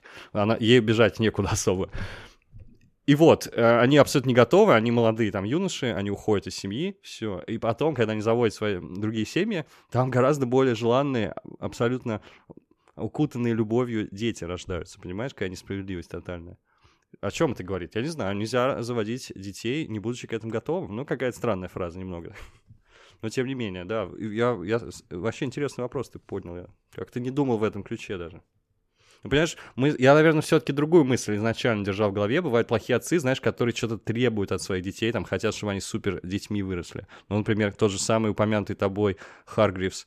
она ей бежать некуда особо. И вот, они абсолютно не готовы, они молодые там юноши, они уходят из семьи, все. И потом, когда они заводят свои другие семьи, там гораздо более желанные, абсолютно укутанные любовью дети рождаются. Понимаешь, какая несправедливость тотальная. О чем это говорит? Я не знаю, нельзя заводить детей, не будучи к этому готовым. Ну, какая-то странная фраза немного. Но тем не менее, да, вообще интересный вопрос ты поднял. Я как-то не думал в этом ключе даже. Ну, понимаешь, мы, я, наверное, все таки другую мысль изначально держал в голове. Бывают плохие отцы, знаешь, которые что-то требуют от своих детей, там, хотят, чтобы они супер детьми выросли. Ну, например, тот же самый упомянутый тобой Харгривс